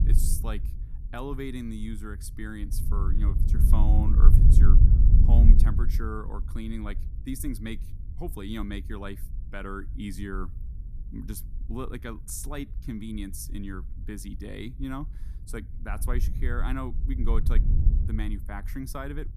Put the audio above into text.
It's just like elevating the user experience for you know if it's your phone or if it's your home temperature or cleaning. Like these things make hopefully you know make your life better, easier, just li- like a slight convenience in your busy day. You know, so like that's why you should care. I know we can go to like the manufacturing side of it,